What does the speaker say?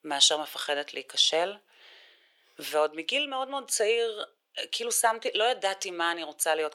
מאשר מפחדת להיכשל ועוד מגיל מאוד מאוד צעיר כאילו שמתי לא ידעתי מה אני רוצה להיות